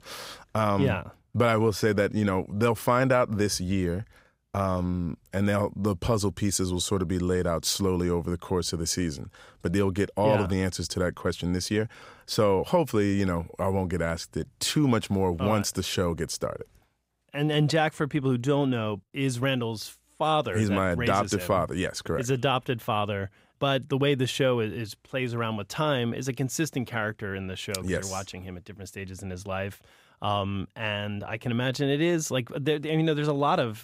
Um, yeah. But I will say that you know they'll find out this year. Um, and now the puzzle pieces will sort of be laid out slowly over the course of the season but they'll get all yeah. of the answers to that question this year so hopefully you know i won't get asked it too much more all once right. the show gets started and and jack for people who don't know is randall's father he's my adopted him. father yes correct his adopted father but the way the show is, is plays around with time is a consistent character in the show because yes. you're watching him at different stages in his life um, and I can imagine it is like I there, mean, you know, there's a lot of